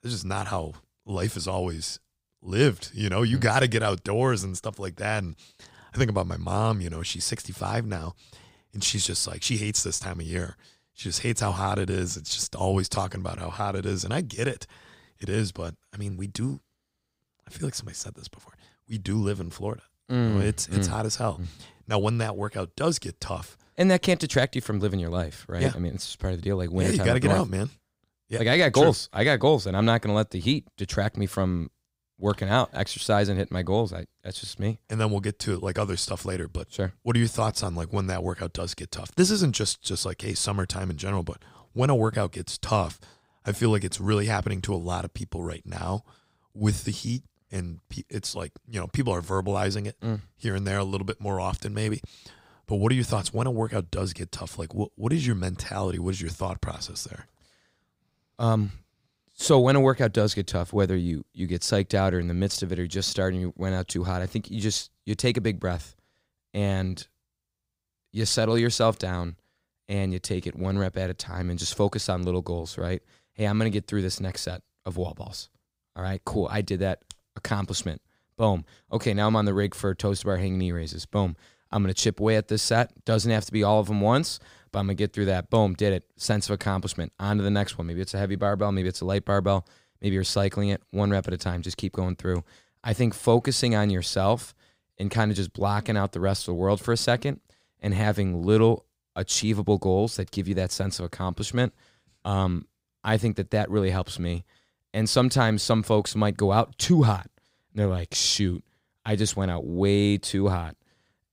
is not how life is always lived. You know, you mm-hmm. got to get outdoors and stuff like that. And, I think about my mom, you know, she's sixty five now and she's just like she hates this time of year. She just hates how hot it is. It's just always talking about how hot it is. And I get it. It is, but I mean, we do I feel like somebody said this before. We do live in Florida. Mm-hmm. You know, it's it's mm-hmm. hot as hell. Mm-hmm. Now when that workout does get tough And that can't detract you from living your life, right? Yeah. I mean it's just part of the deal. Like when yeah, you time gotta get north. out, man. Yeah Like I got sure. goals. I got goals and I'm not gonna let the heat detract me from Working out, exercising, hitting my goals—I that's just me. And then we'll get to it, like other stuff later. But sure. what are your thoughts on like when that workout does get tough? This isn't just just like a hey, summertime in general, but when a workout gets tough, I feel like it's really happening to a lot of people right now with the heat, and it's like you know people are verbalizing it mm. here and there a little bit more often, maybe. But what are your thoughts when a workout does get tough? Like, what what is your mentality? What's your thought process there? Um. So when a workout does get tough whether you, you get psyched out or in the midst of it or just starting you went out too hot I think you just you take a big breath and you settle yourself down and you take it one rep at a time and just focus on little goals right Hey I'm going to get through this next set of wall balls all right cool I did that accomplishment boom okay now I'm on the rig for toes to bar hang knee raises boom i'm going to chip away at this set doesn't have to be all of them once but i'm going to get through that boom did it sense of accomplishment on to the next one maybe it's a heavy barbell maybe it's a light barbell maybe you're cycling it one rep at a time just keep going through i think focusing on yourself and kind of just blocking out the rest of the world for a second and having little achievable goals that give you that sense of accomplishment um, i think that that really helps me and sometimes some folks might go out too hot and they're like shoot i just went out way too hot